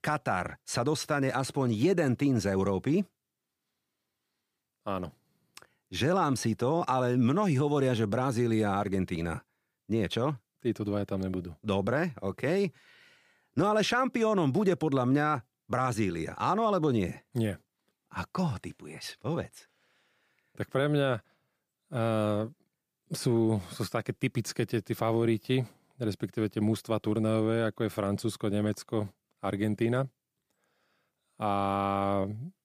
Qatar sa dostane aspoň jeden tím z Európy? Áno. Želám si to, ale mnohí hovoria, že Brazília a Argentína. Nie, čo? Títo dvaja tam nebudú. Dobre, OK. No ale šampiónom bude podľa mňa Brazília. Áno alebo nie? Nie. A koho typuješ? Povedz. Tak pre mňa... Uh, sú, sú také typické tie favoríti, respektíve tie mústva turnajové, ako je Francúzsko, Nemecko, Argentína. A